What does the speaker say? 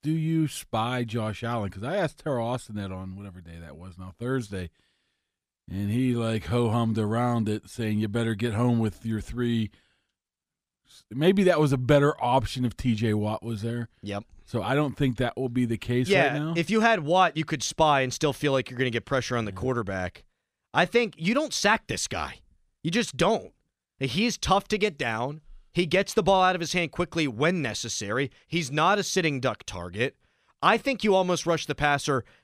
Do you spy Josh Allen? Because I asked Tara Austin that on whatever day that was now, Thursday, and he like ho hummed around it saying, You better get home with your three. Maybe that was a better option if TJ Watt was there. Yep. So I don't think that will be the case yeah, right now. Yeah. If you had Watt, you could spy and still feel like you're going to get pressure on the quarterback. I think you don't sack this guy, you just don't. He's tough to get down. He gets the ball out of his hand quickly when necessary. He's not a sitting duck target. I think you almost rush the passer,